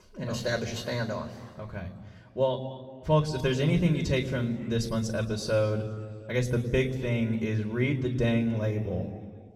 and oh. establish a stand on okay well folks if there's anything you take from this month's episode i guess the big thing is read the dang label